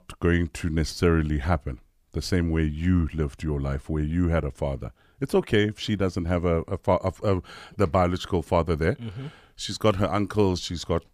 going to necessarily happen the same way you lived your life, where you had a father. It's okay if she doesn't have a, a, fa- a, a the biological father there. Mm-hmm. She's got her uncles. She's got